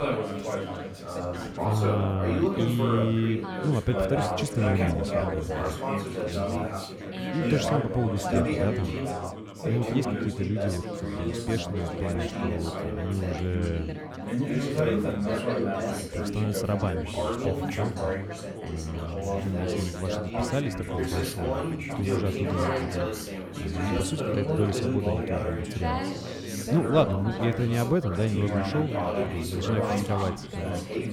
А, и, ну, опять повторюсь, это чисто мое мнение, своим мнением делюсь. А, и то же самое по поводу успеха, да, там. Ну, вот есть какие-то люди вот как бы успешные в плане, что вот они уже а, как бы становятся рабами этого успеха в чем-то ну если они в что-то вписались такое большое, то им уже оттуда и не выйти. И по сути какая-то доля свободы они тоже у них теряется. Ну ладно, мы и это не об этом, да, я немного ушел, как бы начинаю критиковать там